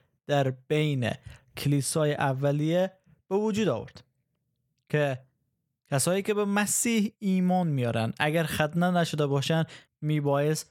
در بین کلیسای اولیه به وجود آورد که کسایی که به مسیح ایمان میارن اگر ختنه نشده باشن میباید